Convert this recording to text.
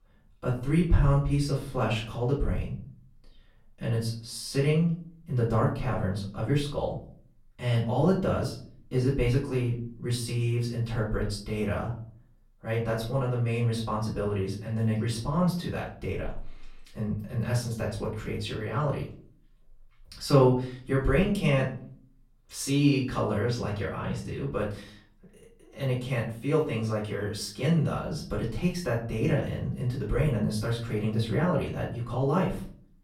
a three-pound piece of flesh called a brain, and it's sitting in the dark caverns of your skull, and all it does is it basically receives, interprets data, right? That's one of the main responsibilities, and then it responds to that data. And in essence, that's what creates your reality. So your brain can't see colors like your eyes do, but and it can't feel things like your skin does but it takes that data in into the brain and it starts creating this reality that you call life